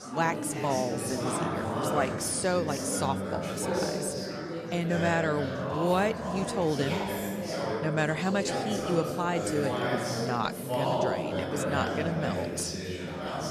wax balls in his ears, like so, like softball size. And no matter what you told him, no matter how much heat you applied to it, it was not going to drain. it was not going to melt.